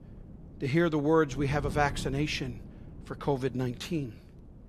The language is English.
to hear the words, We have a vaccination for COVID 19.